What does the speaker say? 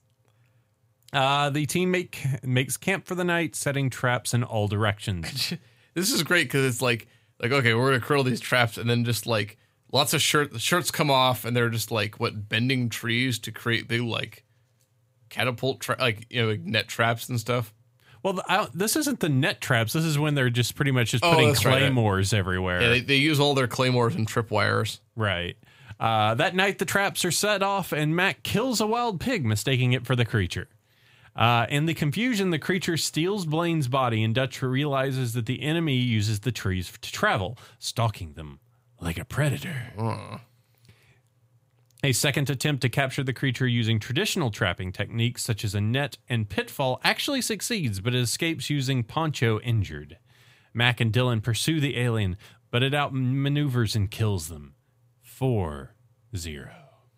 Uh, the team make, makes camp for the night, setting traps in all directions. This is great because it's like like okay, we're gonna curl these traps, and then just like lots of shirts shirts come off, and they're just like what bending trees to create big like catapult tra- like you know like net traps and stuff. Well, the, I, this isn't the net traps. This is when they're just pretty much just oh, putting claymores right. everywhere. Yeah, they, they use all their claymores and tripwires. wires. Right. Uh, that night, the traps are set off, and Matt kills a wild pig, mistaking it for the creature. Uh, in the confusion, the creature steals Blaine's body, and Dutch realizes that the enemy uses the trees to travel, stalking them like a predator. Uh. A second attempt to capture the creature using traditional trapping techniques, such as a net and pitfall, actually succeeds, but it escapes using Poncho injured. Mac and Dylan pursue the alien, but it outmaneuvers and kills them. 4 0.